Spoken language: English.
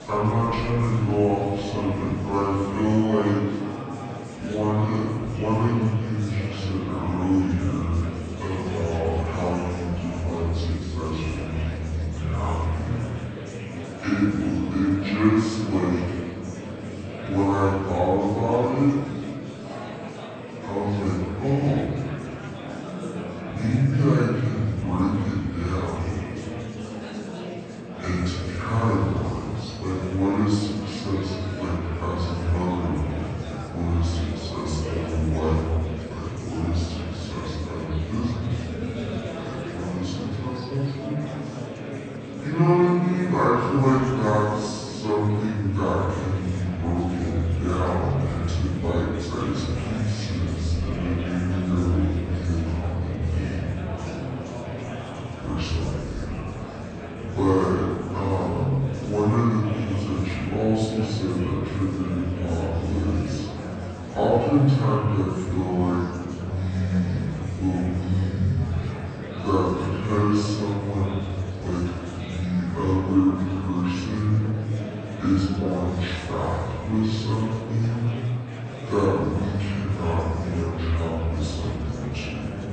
I'm not trying to go off subject, but I feel like one of one of the things you said earlier about how you define success with me being happy, it it just like when I thought about it, I was like, oh maybe i can break it down into categories like what does success like as a mother look like what does success as a wife look like what does success as a businesswoman look like What is success as a you know what i mean i feel like that's something that can be broken down into bite-sized pieces and then maybe there will be a common theme or something but um, one of the things that you also said that triggered a thought was oftentimes i feel like we believe that because someone like the other person is on track with something that we cannot be on track with something too. Mm.